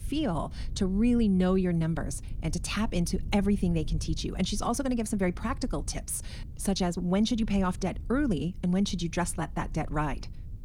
feel to really know your numbers and to tap into everything they can teach you. And she's also going to give some very practical tips, such as when should you pay off debt early and when should you just let that debt ride?